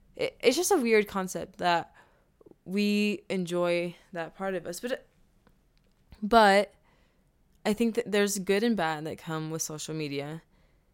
it, it's just a weird concept that we enjoy that part of us but but i think that there's good and bad that come with social media